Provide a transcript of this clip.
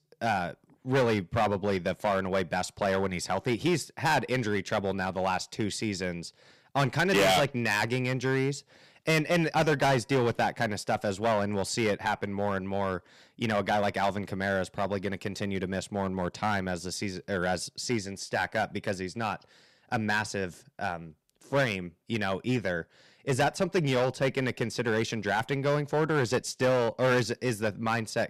uh, really probably the far and away best player when he's healthy, he's had injury trouble now the last two seasons on kind of yeah. these like nagging injuries, and and other guys deal with that kind of stuff as well, and we'll see it happen more and more. You know, a guy like Alvin Kamara is probably going to continue to miss more and more time as the season or as seasons stack up because he's not a massive um, frame, you know, either. Is that something you'll take into consideration drafting going forward, or is it still, or is is the mindset